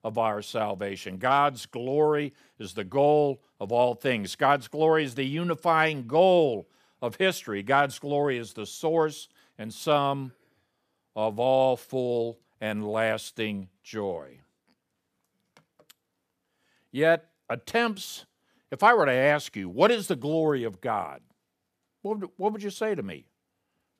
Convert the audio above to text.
of our salvation. God's glory is the goal of all things. God's glory is the unifying goal of history. God's glory is the source and sum of all full and lasting joy. Yet, attempts, if I were to ask you, what is the glory of God? What would you say to me?